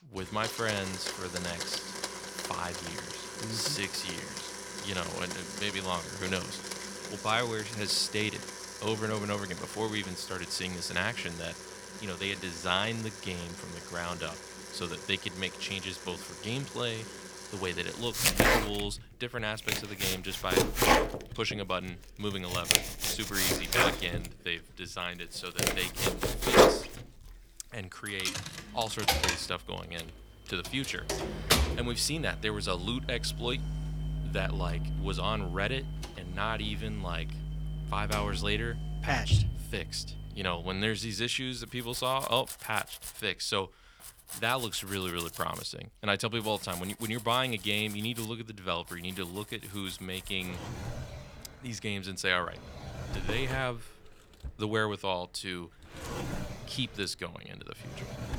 with my friends for the next five years, mm-hmm. six years, you know, and maybe longer, who knows? Well, Bioware has stated over and over and over again before we even started seeing this in action that, you know, they had designed the game from the ground up so that they could make changes both for gameplay, the way that it looks, visuals, different aspects of the game just by pushing a button, moving a lever, super easy back end. They've designed it so that they can fix and create. All sorts of crazy stuff going into the future, and we've seen that there was a loot exploit that like was on Reddit, and not even like five hours later patched. patched, fixed. You know when there's these issues that people saw, oh, patched, fixed. So that looks really, really promising. And I tell people all the time when, you, when you're buying a game, you need to look at the developer, you need to look at who's making these games, and say, all right, do they have the wherewithal to keep this going into the future?